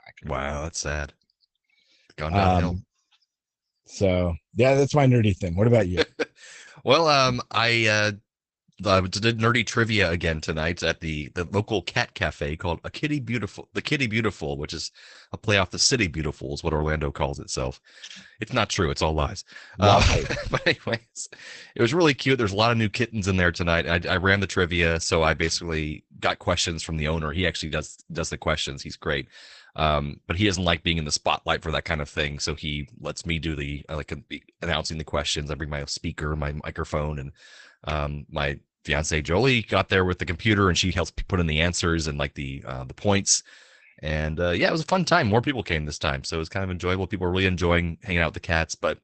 Wow, that's sad. Gone downhill. Um, so yeah, that's my nerdy thing. What about you? well, um, I uh I uh, did nerdy trivia again tonight at the, the local cat cafe called a kitty beautiful the kitty beautiful which is a play off the city beautiful is what Orlando calls itself. It's not true. It's all lies. Uh, but anyways, it was really cute. There's a lot of new kittens in there tonight. I, I ran the trivia, so I basically got questions from the owner. He actually does does the questions. He's great, um, but he doesn't like being in the spotlight for that kind of thing. So he lets me do the like announcing the questions. I bring my speaker, my microphone, and um, my fiance Jolie got there with the computer and she helped put in the answers and like the uh, the points. And uh, yeah, it was a fun time. More people came this time. So it was kind of enjoyable. People were really enjoying hanging out with the cats, but